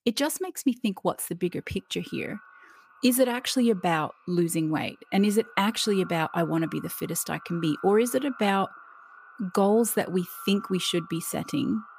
it just makes me think what's the bigger picture here? Is it actually about losing weight? And is it actually about, I want to be the fittest I can be? Or is it about goals that we think we should be setting